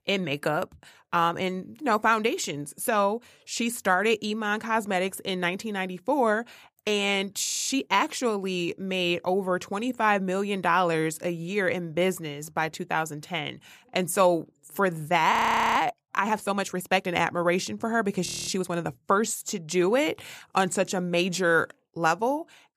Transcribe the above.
in makeup, um, and you no know, foundations. So she started Iman Cosmetics in 1994 and she actually made over $25 million a year in business by 2010. And so for that, I have so much respect and admiration for her because she was one of the first to do it on such a major Level